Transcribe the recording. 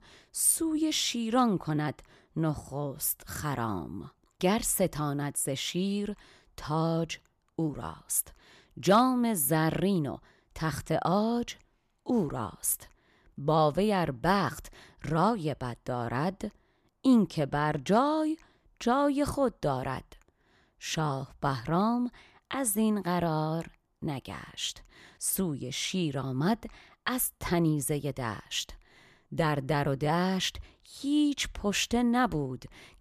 سوی شیران کند نخست خرام گر ستانت ز شیر تاج او راست جام زرین و تخت آج او راست باویر بخت رای بد دارد اینکه بر جای جای خود دارد شاه بهرام از این قرار نگشت سوی شیر آمد از تنیزه دشت در در و دشت هیچ پشته نبود